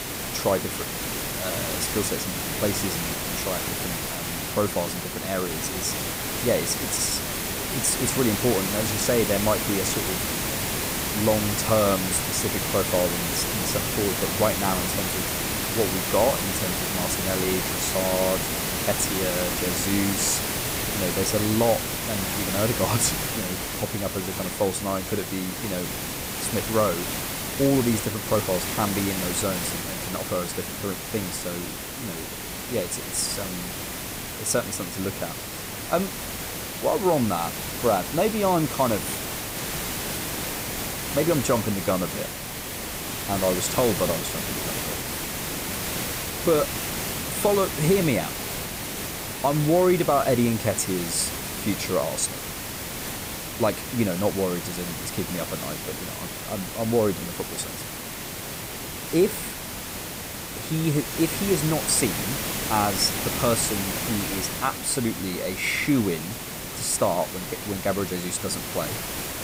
try different uh, skill sets in different places and, and try out different um, profiles in different areas is yeah, it's, it's it's it's really important. As you say, there might be a sort of long term specific profile in in the centre forward, but right now in terms of what we've got in terms of Martinelli, Trossard, Nketiah, Jesus, you know, there's a lot, and even Odegaard, you know, popping up as a kind of false nine. Could it be, you know, Smith Rowe, all of these different profiles can be in those zones and can offer us different things. So, you know, yeah, it's, it's, um, it's certainly something to look at. Um, while we're on that, Brad, maybe I'm kind of, maybe I'm jumping the gun a bit. And I was told that I was jumping the gun a bit but follow hear me out i'm worried about eddie Ketty's future at arsenal like you know not worried is in it's keeping me up at night but you know I'm, I'm, I'm worried in a football sense if he if he is not seen as the person who is absolutely a shoe-in to start when, when gabriel jesus doesn't play